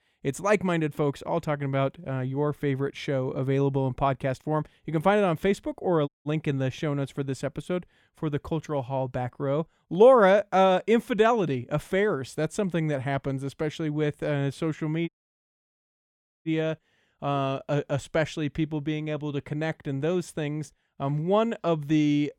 It's like minded folks all talking about uh, your favorite show available in podcast form. You can find it on Facebook or a link in the show notes for this episode for the Cultural Hall back row. Laura, uh, infidelity, affairs. That's something that happens, especially with uh, social media, uh, especially people being able to connect and those things. Um, one of the